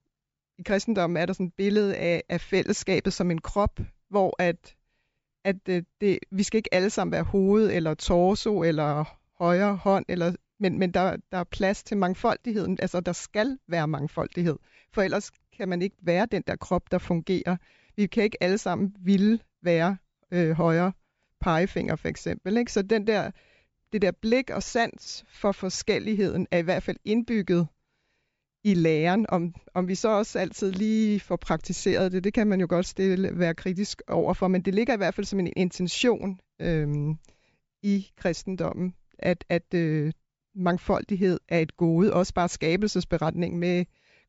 i kristendommen er der sådan et billede af, af fællesskabet som en krop, hvor at at det, det, vi skal ikke alle sammen være hoved eller torso eller højre hånd eller, men, men der der er plads til mangfoldigheden altså der skal være mangfoldighed for ellers kan man ikke være den der krop der fungerer vi kan ikke alle sammen ville være øh, højre pegefinger for eksempel ikke? så den der, det der blik og sans for forskelligheden er i hvert fald indbygget i læren, om, om vi så også altid lige får praktiseret det, det kan man jo godt stille være kritisk over for, men det ligger i hvert fald som en intention øh, i kristendommen, at at øh, mangfoldighed er et gode, også bare skabelsesberetning med